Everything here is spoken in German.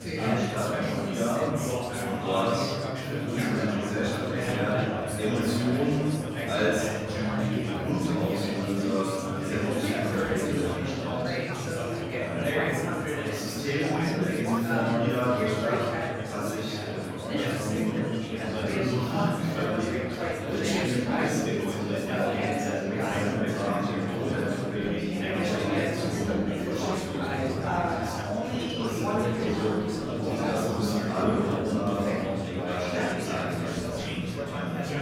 Stadt Libria. Und dort befinden wir uns in einer Gesellschaft, in der Emotionen... Als die Grundauslöser für sämtliche Konflikte der Menschheit äh, gelten. Das System in Libria, dieser Stadt, hat sich äh, dazu eine Lösung überlegt. Wie stimmig die ist, wird sich jetzt im Laufe der Diskussion zeigen. Und zwar haben sie eine Droge entwickelt, die die menschlichen Emotionen äh, vollständig unterdrücken kann. Das ist das äh, Prosium. Und das müssen alle Bewohner von Libria ständig einnehmen. Sie haben da so eine